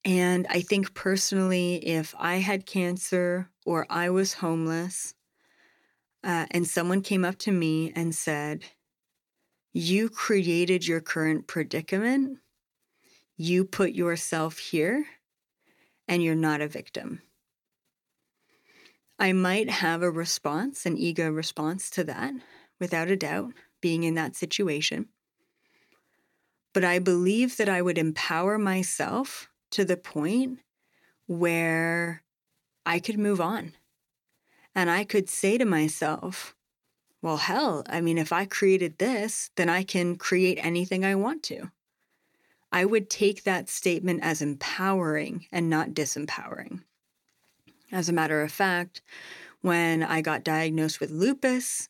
And I think personally, if I had cancer or I was homeless uh, and someone came up to me and said, You created your current predicament. You put yourself here and you're not a victim. I might have a response, an ego response to that, without a doubt, being in that situation. But I believe that I would empower myself. To the point where I could move on. And I could say to myself, well, hell, I mean, if I created this, then I can create anything I want to. I would take that statement as empowering and not disempowering. As a matter of fact, when I got diagnosed with lupus